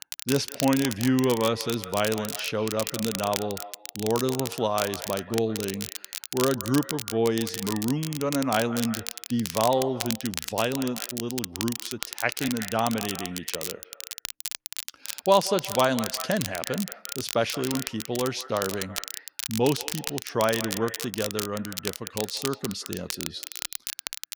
This point of view of us as violent showed up in the novel Lord of the Flies by Golding, where a group of boys marooned on an island devolve into violent little groups attacking and dominating each other. While such violence can happen, especially when people are starving, most people try to work together under difficult circumstances.